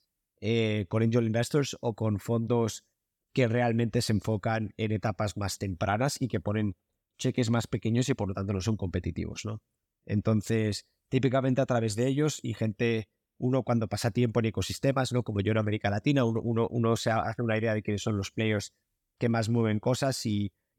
eh, con Angel Investors, o con fondos que realmente se enfocan en etapas más tempranas y que ponen cheques más pequeños y por lo tanto no son competitivos. no Entonces, típicamente a través de ellos y gente... Uno cuando pasa tiempo en ecosistemas, no como yo en América Latina, uno, uno, uno se hace una idea de quiénes son los players que más mueven cosas y,